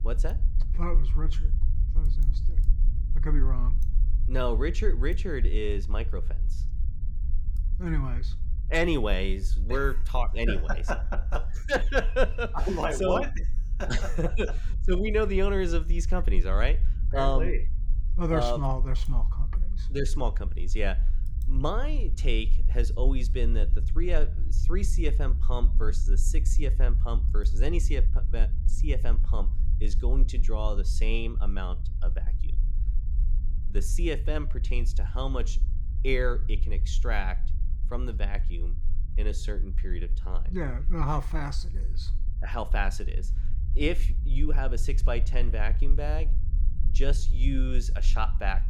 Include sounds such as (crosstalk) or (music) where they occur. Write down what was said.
What's that? I thought it was Richard. I thought it was in a stick. I could be wrong. No, Richard. Richard is microfence. Anyways. Anyways, we're talk. Anyways. (laughs) I'm like, so, what? (laughs) so we know the owners of these companies, all right? Oh, um, well, they're uh, small. They're small companies. They're small companies. Yeah. My take has always been that the three three cfm pump versus a six cfm pump versus any CF, cfm pump is going to draw the same amount of vacuum. The CFM pertains to how much air it can extract from the vacuum in a certain period of time. Yeah, how fast it is. How fast it is. If you have a 6x10 vacuum bag, just use a shop bag